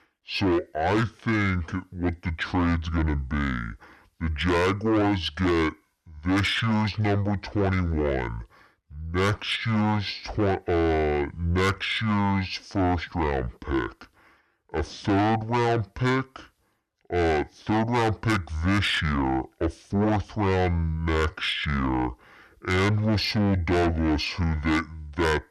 So I think what the trade's going to be, the Jaguars get this year's number 21, next year's, uh, year's first-round pick, a third-round pick uh, third round pick this year, a fourth-round next year, and Rasul Douglas, who they, that